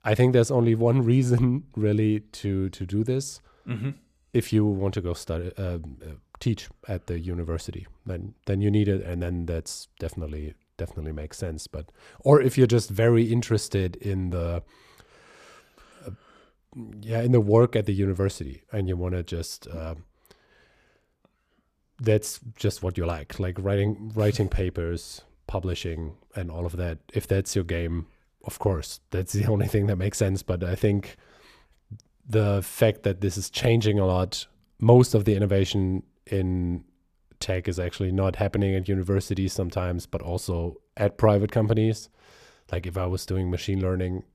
I think there's only one reason, really, to to do this. Mm-hmm. If you want to go study, uh, teach at the university, then then you need it, and then that's definitely definitely makes sense. But or if you're just very interested in the uh, yeah in the work at the university, and you want to just uh, that's just what you like, like writing writing papers. Publishing and all of that. If that's your game, of course, that's the only thing that makes sense. But I think the fact that this is changing a lot, most of the innovation in tech is actually not happening at universities sometimes, but also at private companies. Like if I was doing machine learning,